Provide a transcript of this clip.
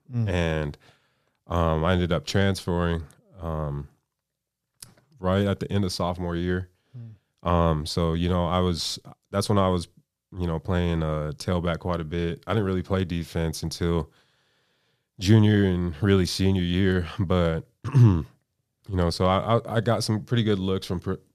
mm-hmm. and. Um, I ended up transferring um, right at the end of sophomore year. Mm. Um, so, you know, I was, that's when I was, you know, playing uh, tailback quite a bit. I didn't really play defense until junior and really senior year. But, you know, so I, I, I got some pretty good looks from pr-